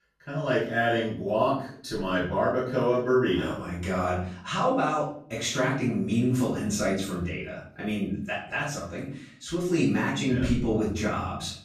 kind of like adding guac to my barbacoa burrito. Oh my god. How about extracting meaningful insights from data? I mean, that that's something. Swiftly matching yeah. people with jobs,